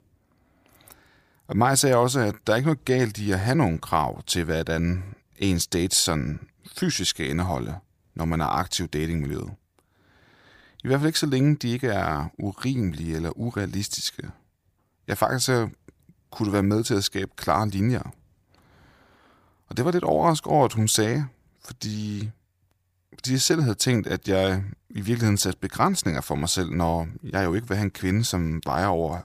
Og mig sagde også, at der er ikke noget galt i at have nogle krav til, hvordan ens date sådan fysisk skal indeholde, når man er aktiv datingmiljø. I hvert fald ikke så længe de ikke er urimelige eller urealistiske. Jeg er faktisk er kunne det være med til at skabe klare linjer. Og det var lidt overraskende, over, at hun sagde, fordi, fordi jeg selv havde tænkt, at jeg i virkeligheden satte begrænsninger for mig selv, når jeg jo ikke vil have en kvinde, som vejer over